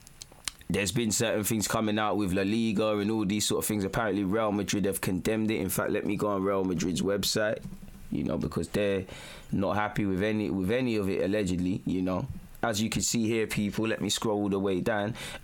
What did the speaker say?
there's been certain things coming out with La Liga and all these sort of things apparently Real Madrid have condemned it in fact let me go on Real Madrid's website you know because they're not happy with any with any of it allegedly you know as you can see here, people, let me scroll all the way down.